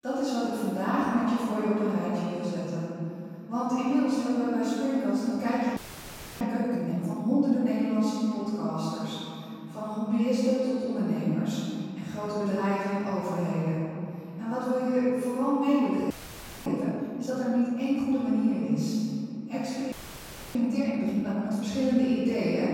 Dat is wat ik vandaag met je voor je op een rijtje wil zetten. Want inmiddels hebben we bij Springcast een kijkje in de keuken kunnen nemen van honderden Nederlandse podcasters, van hobbyisten tot ondernemers en grote bedrijven en overheden. En wat we je vooral mee willen geven is dat er niet één goede manier is. Experimenteer in het begin daarom met verschillende ideeën,